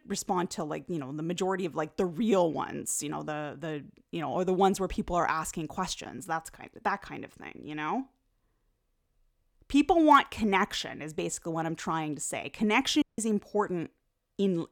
respond to like you know the majority of like the real ones you know the the you know or the ones where people are asking questions that's kind of that kind of thing you know people want connection is basically what i'm trying to say connection is important in